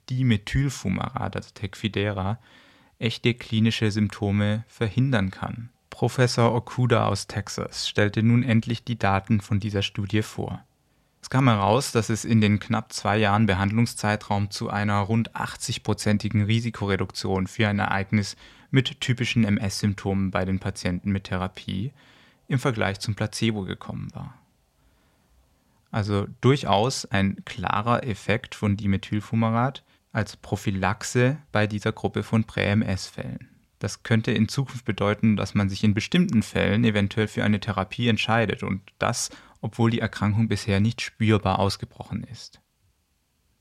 Dimethylfumarat, also Tecfidera, echte klinische Symptome verhindern kann. Professor Okuda aus Texas stellte nun endlich die Daten von dieser Studie vor. Es kam heraus, dass es in den knapp zwei Jahren Behandlungszeitraum zu einer rund 80-prozentigen Risikoreduktion für ein Ereignis mit typischen MS-Symptomen bei den Patienten mit Therapie im Vergleich zum Placebo gekommen war. Also durchaus ein klarer Effekt von Dimethylfumarat als Prophylaxe bei dieser Gruppe von Prä-MS-Fällen. Das könnte in Zukunft bedeuten, dass man sich in bestimmten Fällen eventuell für eine Therapie entscheidet und das obwohl die Erkrankung bisher nicht spürbar ausgebrochen ist.